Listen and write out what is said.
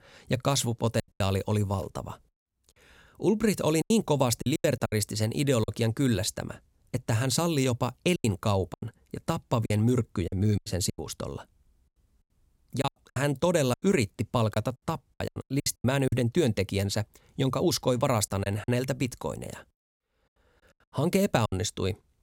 ja kasvupotentiaali oli valtava. Ulbricht oli niin kovasti libertaristisen ideologian kyllästämä, että hän salli jopa elinkaupan ja tappavien myrkkyjen myymisen sivustolla. Ja hän todella yritti palkata tappajan listimään yhden työntekijänsä, jonka uskoi varastaneen häneltä bitcoineja. Hanke epäonnistui,